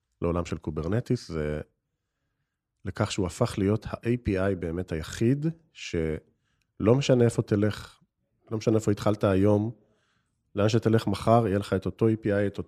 לעולם של קוברנטיס, זה לכך שהוא הפך להיות ה-API באמת היחיד, שלא משנה איפה תלך, לא משנה איפה התחלת היום, לאן שתלך מחר, יהיה לך את אותו API, את